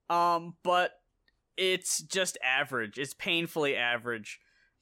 um but it's just average it's painfully average